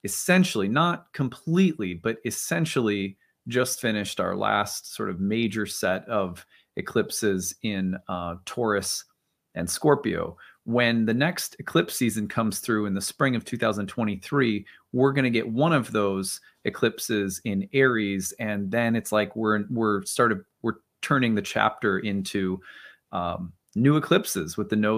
essentially, not completely, but essentially just finished our last sort of major set of eclipses in uh, Taurus and Scorpio. When the next eclipse season comes through in the spring of 2023, we're going to get one of those eclipses in Aries and then it's like' we're, we're started we're turning the chapter into um, new eclipses with the